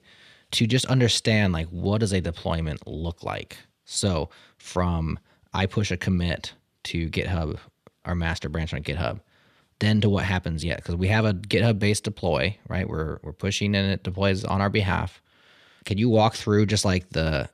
to just understand like what does a deployment look like so from i push a commit to github our master branch on github then to what happens yet because we have a github based deploy right we're, we're pushing and it deploys on our behalf can you walk through just like the,